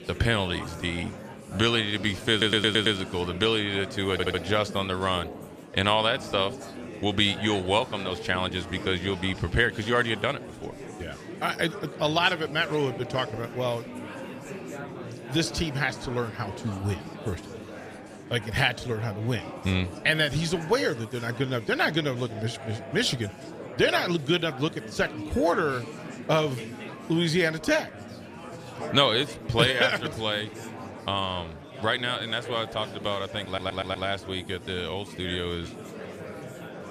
the penalties, the ability to be physical, the ability to adjust on the run, and all that stuff will be you'll welcome those challenges because you'll be prepared because you already had done it before. Yeah. I, I, a lot of it, Matt Rowe had been talking about well, th- this team has to learn how to win, first of all. Like it had to learn how to win. Mm. And that he's aware that they're not good enough. They're not good enough to look at Mich- Mich- Michigan. They're not good enough to look at the second quarter of Louisiana Tech. No, it's play after play. Um, right now, and that's what I talked about, I think, last week at the old studio is